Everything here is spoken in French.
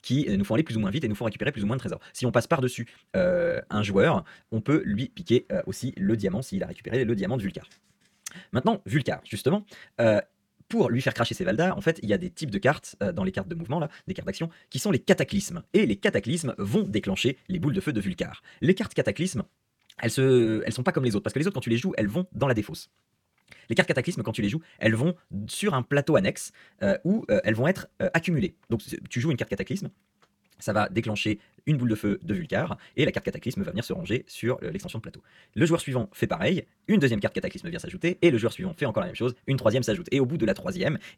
qui nous font aller plus ou moins vite et nous font récupérer plus ou moins de trésors. Si on passe par-dessus euh, un joueur, on peut lui piquer euh, aussi le diamant s'il a récupéré le diamant de Vulcar. Maintenant, Vulcar, justement, euh, pour lui faire cracher ses Valdas, en fait, il y a des types de cartes euh, dans les cartes de mouvement, là, des cartes d'action, qui sont les cataclysmes. Et les cataclysmes vont déclencher les boules de feu de Vulcar. Les cartes cataclysmes, elles ne se... elles sont pas comme les autres, parce que les autres, quand tu les joues, elles vont dans la défausse. Les cartes cataclysmes, quand tu les joues, elles vont sur un plateau annexe où elles vont être accumulées. Donc, tu joues une carte cataclysme, ça va déclencher une boule de feu de Vulcar, et la carte cataclysme va venir se ranger sur l'extension de plateau. Le joueur suivant fait pareil, une deuxième carte cataclysme vient s'ajouter, et le joueur suivant fait encore la même chose, une troisième s'ajoute. Et au bout de la troisième,